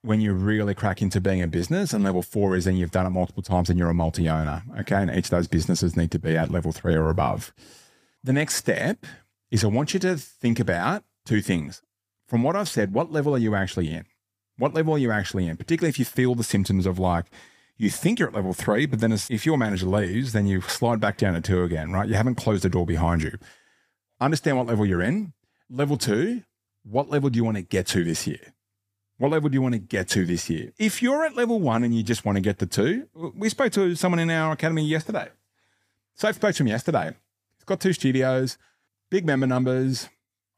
when you really crack into being a business, and mm-hmm. level four is when you've done it multiple times and you're a multi-owner. Okay, and each of those businesses need to be at level three or above. The next step is I want you to think about two things. From what I've said, what level are you actually in? What level are you actually in? Particularly if you feel the symptoms of like, you think you're at level three, but then if your manager leaves, then you slide back down to two again, right? You haven't closed the door behind you. Understand what level you're in. Level two, what level do you want to get to this year? What level do you want to get to this year? If you're at level one and you just want to get to two, we spoke to someone in our academy yesterday. So I spoke to him yesterday. He's got two studios, big member numbers.